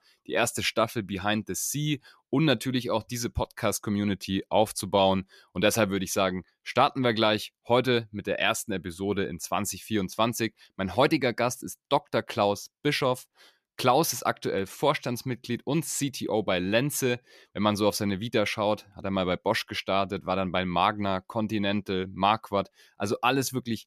Die erste Staffel behind the sea und natürlich auch diese Podcast Community aufzubauen. Und deshalb würde ich sagen, starten wir gleich heute mit der ersten Episode in 2024. Mein heutiger Gast ist Dr. Klaus Bischoff. Klaus ist aktuell Vorstandsmitglied und CTO bei Lenze. Wenn man so auf seine Vita schaut, hat er mal bei Bosch gestartet, war dann bei Magna, Continental, Marquardt, also alles wirklich